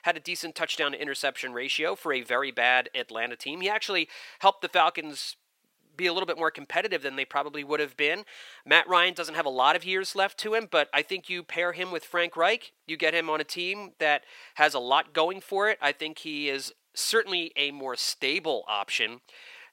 had a decent touchdown to interception ratio for a very bad Atlanta team. He actually helped the Falcons be a little bit more competitive than they probably would have been. Matt Ryan doesn't have a lot of years left to him, but I think you pair him with Frank Reich. You get him on a team that has a lot going for it. I think he is certainly a more stable option.